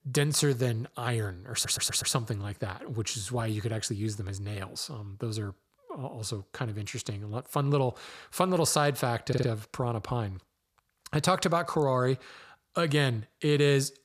Denser than iron or something like that, which is why you could actually use them as nails. Um, those are also kind of interesting. A lot, fun little, fun little side fact of piranha pine. I talked about karori. Again, it is